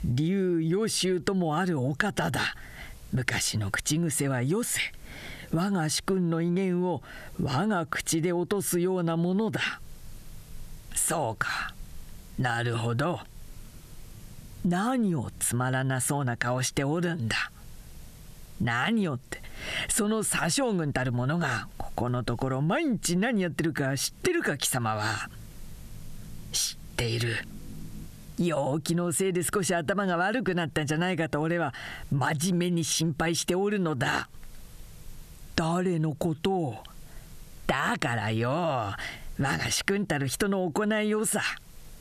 竜予習ともあるお方だ昔の口癖はよせ我が主君の威厳を我が口で落とすようなものだそうかなるほど何をつまらなそうな顔しておるんだ何をってその左将軍たる者がここのところ毎日何やってるか知ってるか貴様は知っている陽気のせいで少し頭が悪くなったんじゃないかと俺は真面目に心配しておるのだ誰のことをだからよ我が主君たる人の行いをさ